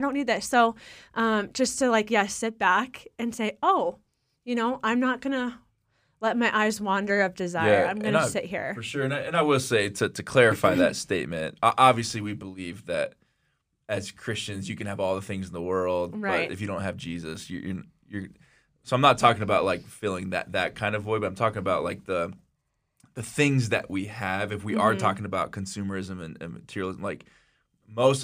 I don't need this. So, um, just to like, yeah, sit back and say, Oh, you know, I'm not going to let my eyes wander of desire. Yeah, I'm going to sit here. For sure. And I, and I will say, to, to clarify that statement, obviously we believe that as Christians, you can have all the things in the world. Right. But if you don't have Jesus, you're. you're, you're so I'm not talking about like filling that, that kind of void, but I'm talking about like the, the things that we have. If we mm-hmm. are talking about consumerism and, and materialism, like most